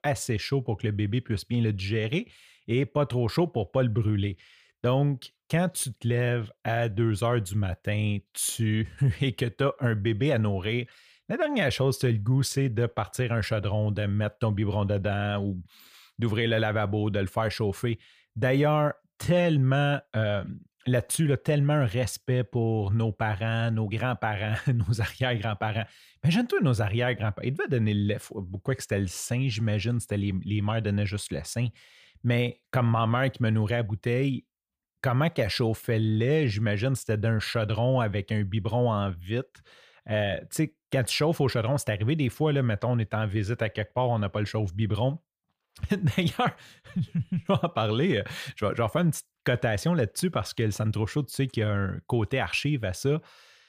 assez chaud pour que le bébé puisse bien le digérer et pas trop chaud pour ne pas le brûler. Donc, quand tu te lèves à 2 heures du matin tu, et que tu as un bébé à nourrir, la dernière chose, c'est le goût, c'est de partir un chaudron, de mettre ton biberon dedans ou d'ouvrir le lavabo, de le faire chauffer. D'ailleurs, tellement. Euh, Là-dessus, là, tellement un respect pour nos parents, nos grands-parents, nos arrière-grands-parents. Imagine-toi, nos arrière-grands-parents. Ils devaient donner le lait. Pourquoi que c'était le sein, j'imagine? C'était les, les mères donnaient juste le sein. Mais comme ma mère qui me nourrait à bouteille, comment elle chauffait le lait? J'imagine que c'était d'un chaudron avec un biberon en vite. Euh, tu sais, quand tu chauffes au chaudron, c'est arrivé des fois. Là, mettons, on est en visite à quelque part, on n'a pas le chauffe-biberon. D'ailleurs, je vais en parler. Je vais, je vais en faire une petite. Cotation là-dessus, parce que semble trop chaud, tu sais qu'il y a un côté archive à ça.